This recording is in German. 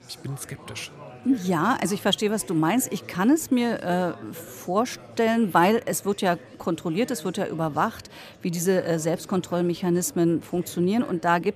Ich bin skeptisch. Ja, also ich verstehe, was du meinst. Ich kann es mir äh, vorstellen. Weil es wird ja kontrolliert, es wird ja überwacht, wie diese Selbstkontrollmechanismen funktionieren. Und da